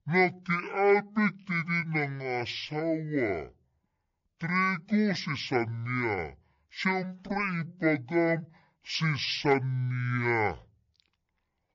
Nakiabig ti din ang asawa, trigo si Sanya. Siyempre ibagam si Sanya.